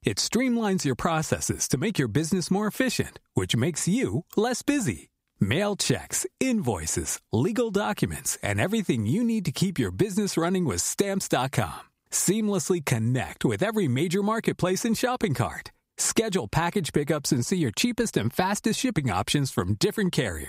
it streamlines your processes to make your business more efficient which makes you less busy Mail checks, invoices, legal documents, and everything you need to keep your business running with Stamps.com. Seamlessly connect with every major marketplace and shopping cart. Schedule package pickups and see your cheapest and fastest shipping options from different